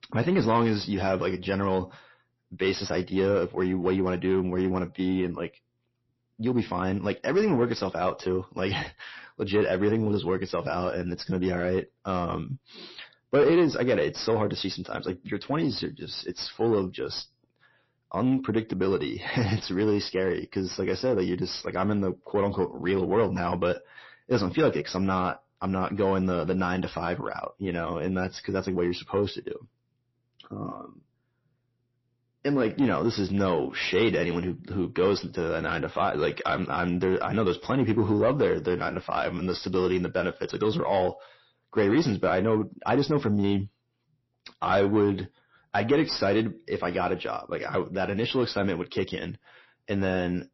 I think as long as you have like a general basis idea of where you what you want to do and where you want to be and like you'll be fine. Like everything will work itself out too. Like legit, everything will just work itself out and it's gonna be alright. Um, but it is. I get it. It's so hard to see sometimes. Like your twenties are just. It's full of just unpredictability. it's really scary because, like I said, like you're just like I'm in the quote-unquote real world now, but it doesn't feel like it. because I'm not I'm not going the the nine to five route, you know. And that's because that's like what you're supposed to do. Um and like you know, this is no shade to anyone who who goes into a nine to five like I'm I'm there, I know there's plenty of people who love their their nine to five and the stability and the benefits. like those are all great reasons, but I know I just know for me, I would I'd get excited if I got a job like I, that initial excitement would kick in and then